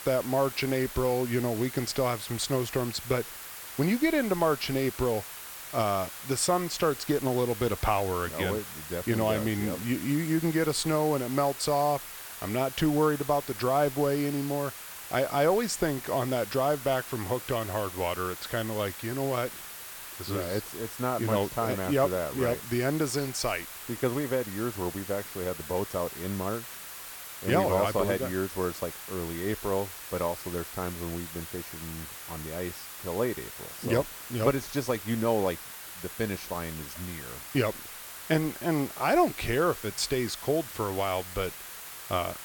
that March and April, you know, we can still have some snowstorms, but when you get into March and April, uh, the sun starts getting a little bit of power again. No, you know, does, I mean, yep. you, you can get a snow and it melts off. I'm not too worried about the driveway anymore. I, I always think on that drive back from hooked on hard water, it's kind of like, you know what? This is, yeah, it's it's not much know, time uh, after yep, that. right? Yep. The end is in sight. Because we've had years where we've actually had the boats out in March. And yep, we've also had that. years where it's like early April, but also there's times when we've been fishing on the ice till late April. So, yep, yep. but it's just like, you know, like the finish line is near. Yep. And, and I don't care if it stays cold for a while, but, uh,